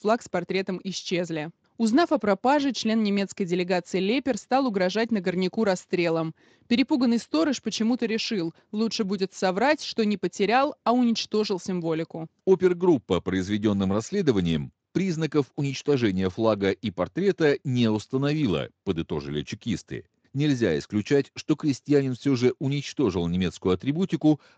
флаг с портретом исчезли. Узнав о пропаже, член немецкой делегации Лепер стал угрожать на горняку расстрелом. Перепуганный сторож почему-то решил, лучше будет соврать, что не потерял, а уничтожил символику. Опергруппа, произведенным расследованием, признаков уничтожения флага и портрета не установила, подытожили чекисты. Нельзя исключать, что крестьянин все же уничтожил немецкую атрибутику,